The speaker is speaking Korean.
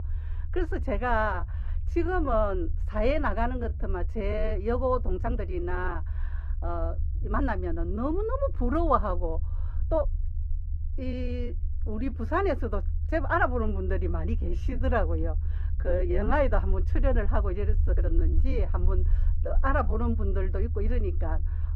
그래서 제가 지금은 사회에 나가는 것처럼 제 여고 동창들이나 어, 만나면 너무너무 부러워하고 또이 우리 부산에서도 제 알아보는 분들이 많이 계시더라고요. 그 영화에도 한번 출연을 하고 이랬어 그랬는지 한번 알아보는 분들도 있고 이러니까